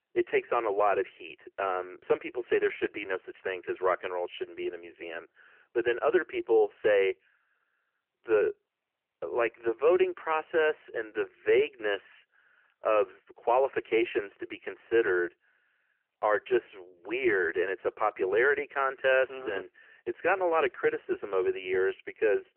it takes on a lot of heat um, some people say there should be no such thing because rock and roll shouldn't be in a museum but then other people say the like the voting process and the vagueness of qualifications to be considered are just weird and it's a popularity contest mm-hmm. and it's gotten a lot of criticism over the years because